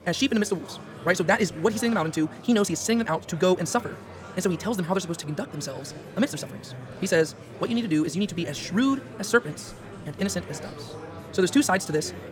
as sheep in the midst of wolves. Right. So that is what he's sending them out into. He knows he is sending them out to go and suffer. And so he tells them how they're supposed to conduct themselves amidst their sufferings. He says, What you need to do is you need to be as shrewd as serpents and innocent as doves. So there's two sides to this.